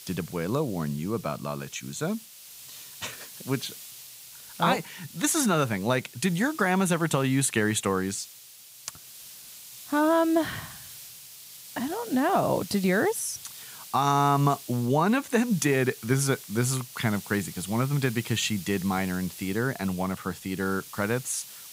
Did Abuela warn you about La Lechuza? Which uh, I this is another thing. Like, did your grandmas ever tell you scary stories? um i don't know did yours um one of them did this is a, this is kind of crazy because one of them did because she did minor in theater and one of her theater credits